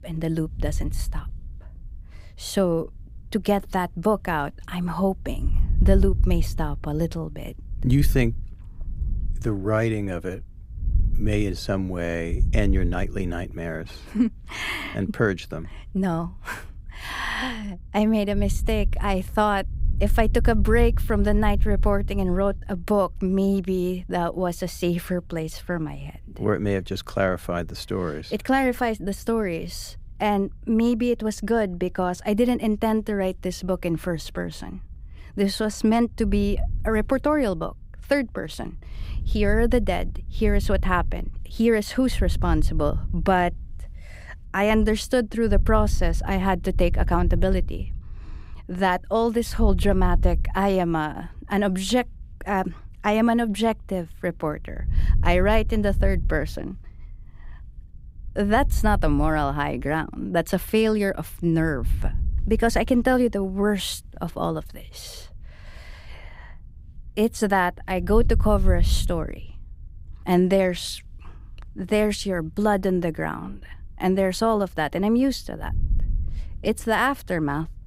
and the loop doesn't stop. So, to get that book out, I'm hoping the loop may stop a little bit. You think the writing of it. May in some way end your nightly nightmares and purge them. No. I made a mistake. I thought if I took a break from the night reporting and wrote a book, maybe that was a safer place for my head. Or it may have just clarified the stories. It clarifies the stories. And maybe it was good because I didn't intend to write this book in first person. This was meant to be a reportorial book. Third person. Here are the dead. Here is what happened. Here is who's responsible. But I understood through the process I had to take accountability. That all this whole dramatic. I am a an object. Uh, I am an objective reporter. I write in the third person. That's not a moral high ground. That's a failure of nerve. Because I can tell you the worst of all of this it's that i go to cover a story and there's there's your blood on the ground and there's all of that and i'm used to that it's the aftermath